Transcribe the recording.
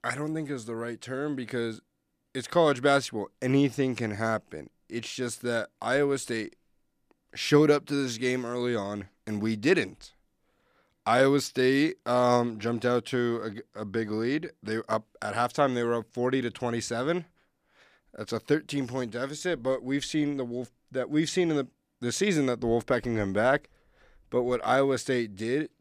I don't think is the right term because it's college basketball. Anything can happen. It's just that Iowa State showed up to this game early on and we didn't. Iowa State um, jumped out to a, a big lead. They up At halftime, they were up 40 to 27. That's a thirteen-point deficit, but we've seen the wolf that we've seen in the season that the Wolfpack can come back. But what Iowa State did